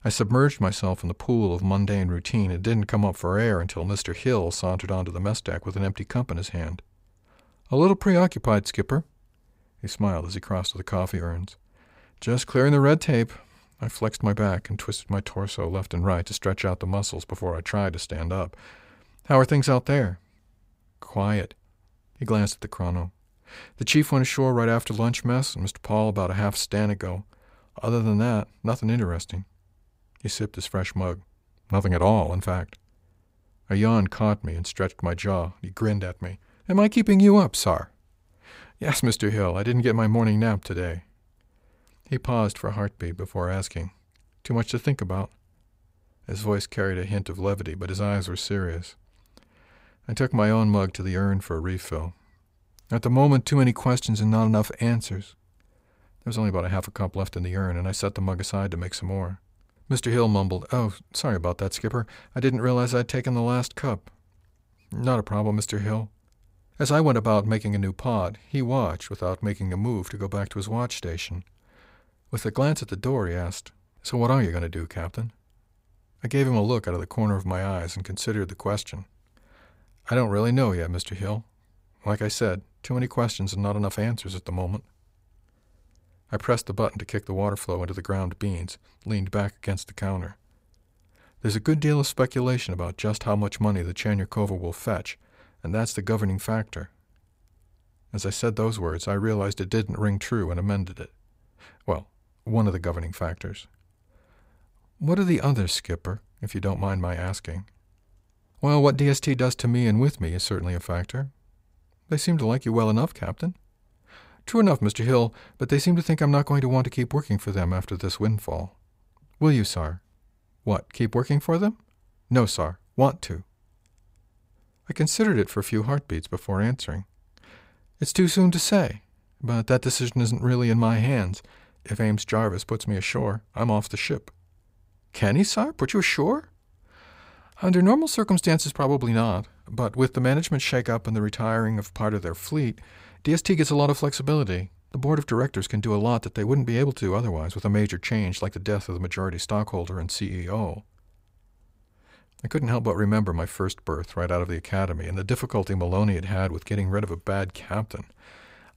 I submerged myself in the pool of mundane routine and didn't come up for air until Mr. Hill sauntered onto the mess deck with an empty cup in his hand. "A little preoccupied, skipper," he smiled as he crossed to the coffee urns. Just clearing the red tape. I flexed my back and twisted my torso left and right to stretch out the muscles before I tried to stand up. How are things out there? Quiet. He glanced at the chrono. The chief went ashore right after lunch mess, and Mister Paul about a half stand ago. Other than that, nothing interesting. He sipped his fresh mug. Nothing at all, in fact. A yawn caught me and stretched my jaw. He grinned at me. Am I keeping you up, sir? Yes, Mister Hill. I didn't get my morning nap today. He paused for a heartbeat before asking. Too much to think about. His voice carried a hint of levity, but his eyes were serious. I took my own mug to the urn for a refill. At the moment, too many questions and not enough answers. There was only about a half a cup left in the urn, and I set the mug aside to make some more. Mr. Hill mumbled, Oh, sorry about that, skipper. I didn't realize I'd taken the last cup. Not a problem, Mr. Hill. As I went about making a new pot, he watched without making a move to go back to his watch station. With a glance at the door, he asked, So what are you going to do, Captain? I gave him a look out of the corner of my eyes and considered the question. I don't really know yet, Mr. Hill. Like I said, too many questions and not enough answers at the moment. I pressed the button to kick the water flow into the ground beans, leaned back against the counter. There's a good deal of speculation about just how much money the Chanyakova will fetch, and that's the governing factor. As I said those words, I realized it didn't ring true and amended it. Well... One of the governing factors. What are the others, skipper, if you don't mind my asking? Well, what DST does to me and with me is certainly a factor. They seem to like you well enough, captain. True enough, mister Hill, but they seem to think I'm not going to want to keep working for them after this windfall. Will you, sir? What, keep working for them? No, sir. Want to. I considered it for a few heartbeats before answering. It's too soon to say, but that decision isn't really in my hands if ames jarvis puts me ashore i'm off the ship can he sir put you ashore under normal circumstances probably not but with the management shake up and the retiring of part of their fleet. dst gets a lot of flexibility the board of directors can do a lot that they wouldn't be able to otherwise with a major change like the death of the majority stockholder and ceo i couldn't help but remember my first berth right out of the academy and the difficulty maloney had had with getting rid of a bad captain